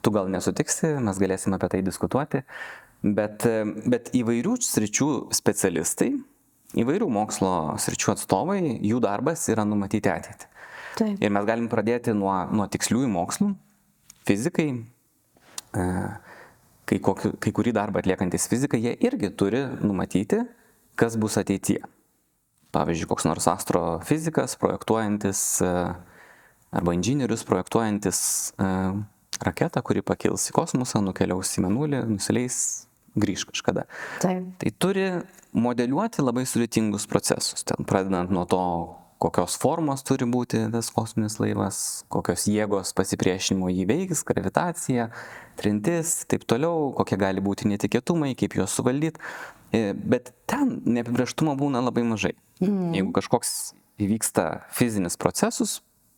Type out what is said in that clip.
Tu gal nesutiksi, mes galėsime apie tai diskutuoti. Bet, bet įvairių sričių specialistai, įvairių mokslo sričių atstovai, jų darbas yra numatyti ateitį. Taip. Ir mes galim pradėti nuo, nuo tiksliųjų mokslų, fizikai. Kai, kai kuri darbą atliekantis fizika, jie irgi turi numatyti, kas bus ateityje. Pavyzdžiui, koks nors astrofizikas projektuojantis arba inžinierius projektuojantis arba raketą, kuri pakils į kosmosą, nukeliaus į mėnulį, nusileis, grįžk kažkada. Tai. tai turi modeliuoti labai sudėtingus procesus. Pradedant nuo to, kokios formos turi būti tas kosminis laivas, kokios jėgos pasipriešinimo įveiks, gravitacija. Trintis, taip toliau, kokie gali būti netikėtumai, kaip juos suvaldyti. Bet ten neapibrieštumą būna labai mažai. Mm. Jeigu kažkoks įvyksta fizinis procesas,